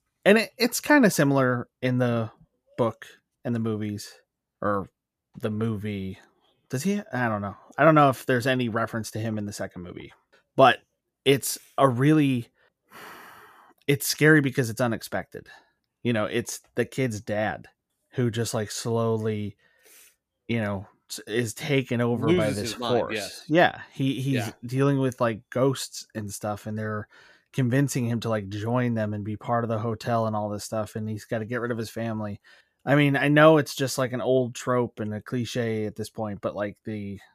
and it, it's kind of similar in the book and the movies or the movie. Does he? I don't know. I don't know if there's any reference to him in the second movie, but it's a really. It's scary because it's unexpected. You know, it's the kid's dad who just like slowly, you know, is taken over by this force. Yes. Yeah. he He's yeah. dealing with like ghosts and stuff and they're convincing him to like join them and be part of the hotel and all this stuff and he's got to get rid of his family. I mean, I know it's just like an old trope and a cliché at this point, but like the